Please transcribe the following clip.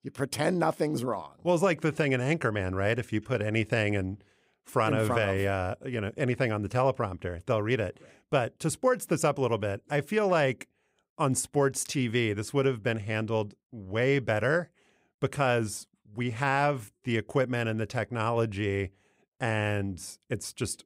You pretend nothing's wrong. Well, it's like the thing in Anchorman, right? If you put anything in front in of front a of uh, you know anything on the teleprompter, they'll read it. But to sports this up a little bit, I feel like on sports TV, this would have been handled way better because we have the equipment and the technology, and it's just